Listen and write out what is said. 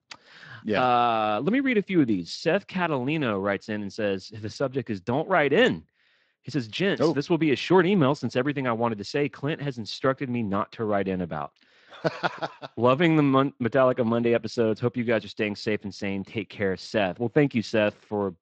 Yeah. Uh, let me read a few of these. Seth Catalino writes in and says the subject is "Don't write in." He says, Gents, oh. this will be a short email since everything I wanted to say, Clint has instructed me not to write in about. Loving the Mon- Metallica Monday episodes. Hope you guys are staying safe and sane. Take care, Seth. Well, thank you, Seth, for